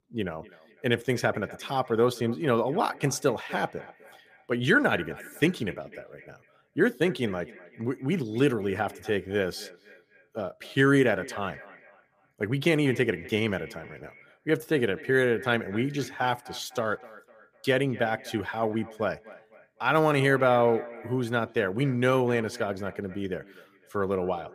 you know and if things happen at the top or those teams you know a lot can still happen but you're not even thinking about that right now you're thinking like we, we literally have to take this uh, period at a time like, we can't even take it a game at a time right now. We have to take it a period at a time. And we just have to start getting back to how we play. I don't want to hear about who's not there. We know Landis not going to be there for a little while.